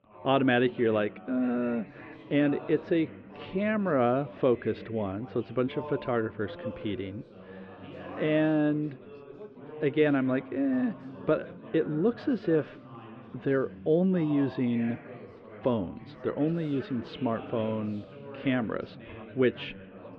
automatic you're like uh. and it's a camera focused one so it's a bunch of photographers competing and again I'm like eh. but it looks as if they're only using phones they're only using smartphone cameras which,